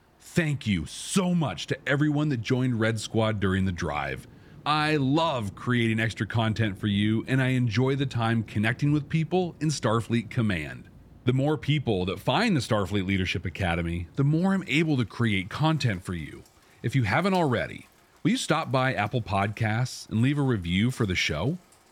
thank you so much to everyone that joined red squad during the drive i love creating extra content for you and i enjoy the time connecting with people in starfleet command the more people that find the starfleet leadership academy the more i'm able to create content for you if you haven't already, will you stop by Apple Podcasts and leave a review for the show?